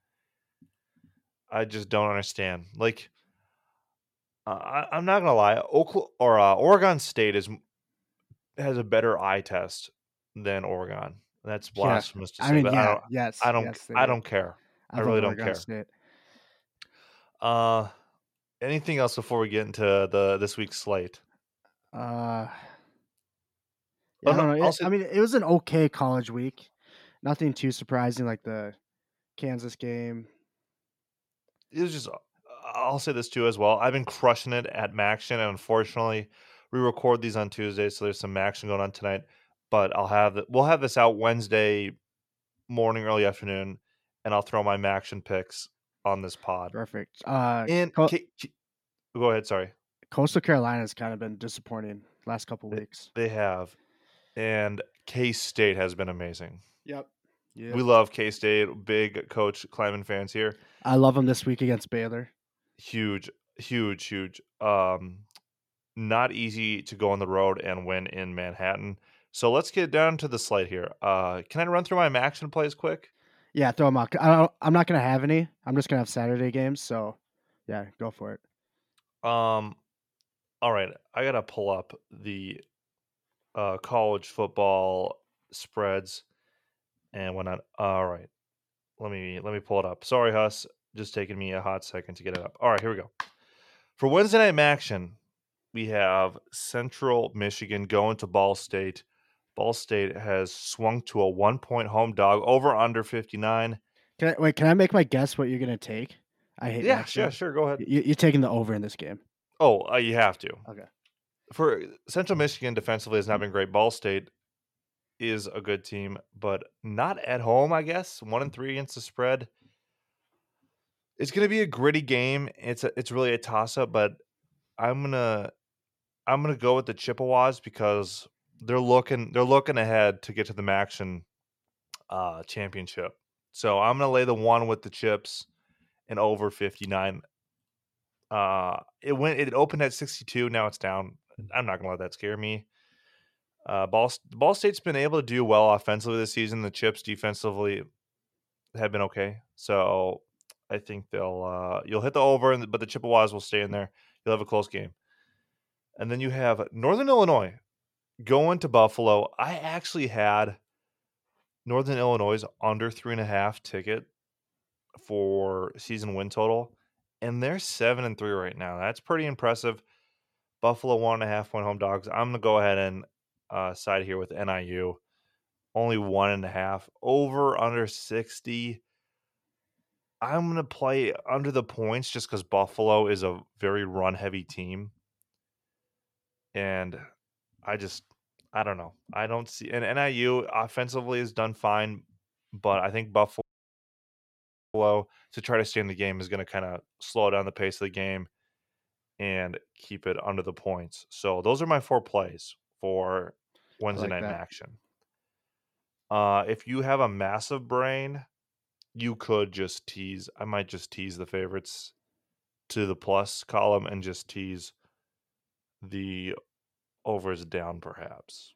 I just don't understand like. Uh, I, I'm not gonna lie, Oklahoma, or uh, Oregon State is has a better eye test than Oregon. That's blasphemous yeah. to say. I, mean, but yeah, I yes, I don't, yes, I don't are. care. I, I don't really Oregon don't care. State. uh anything else before we get into the this week's slate? Uh yeah, oh, I don't no, know. Also, I mean, it was an okay college week. Nothing too surprising, like the Kansas game. It was just. I'll say this too as well. I've been crushing it at Maxion and unfortunately, we record these on Tuesday, so there's some action going on tonight. But I'll have the, we'll have this out Wednesday morning, early afternoon, and I'll throw my and picks on this pod. Perfect. Uh, Co- K- K- go ahead. Sorry. Coastal Carolina has kind of been disappointing the last couple of weeks. They, they have, and K State has been amazing. Yep. yep. We love K State. Big Coach climbing fans here. I love them this week against Baylor huge huge huge um not easy to go on the road and win in Manhattan so let's get down to the slide here uh can I run through my max and plays quick yeah throw them up I'm not gonna have any I'm just gonna have Saturday games so yeah go for it um all right I gotta pull up the uh college football spreads and whatnot. all right let me let me pull it up sorry huss just taking me a hot second to get it up. All right, here we go. For Wednesday night in action, we have Central Michigan going to Ball State. Ball State has swung to a one point home dog over under fifty nine. Can I wait? Can I make my guess? What you're gonna take? I hate yeah, sure, sure, Go ahead. You, you're taking the over in this game. Oh, uh, you have to. Okay. For Central Michigan defensively has not been great. Ball State is a good team, but not at home. I guess one and three against the spread. It's gonna be a gritty game. It's a, it's really a toss up, but I'm gonna I'm gonna go with the Chippewas because they're looking they're looking ahead to get to the Maction, uh Championship. So I'm gonna lay the one with the chips and over fifty nine. Uh, it went it opened at sixty two. Now it's down. I'm not gonna let that scare me. Uh, Ball Ball State's been able to do well offensively this season. The chips defensively have been okay. So i think they'll uh, you'll hit the over but the chippewas will stay in there you'll have a close game and then you have northern illinois going to buffalo i actually had northern illinois under three and a half ticket for season win total and they're seven and three right now that's pretty impressive buffalo one and a half point home dogs i'm going to go ahead and uh, side here with niu only one and a half over under 60 I'm gonna play under the points just because Buffalo is a very run heavy team and I just I don't know I don't see and NIU offensively has done fine, but I think Buffalo to try to stay in the game is gonna kind of slow down the pace of the game and keep it under the points. So those are my four plays for Wednesday like night in action uh if you have a massive brain, you could just tease. I might just tease the favorites to the plus column, and just tease the overs down, perhaps.